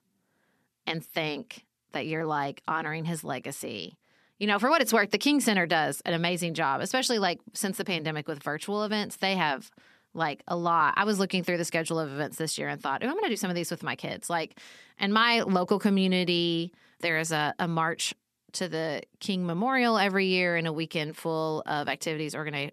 and think that You're like honoring his legacy, you know, for what it's worth. The King Center does an amazing job, especially like since the pandemic with virtual events. They have like a lot. I was looking through the schedule of events this year and thought, I'm gonna do some of these with my kids. Like, in my local community, there is a, a march to the King Memorial every year and a weekend full of activities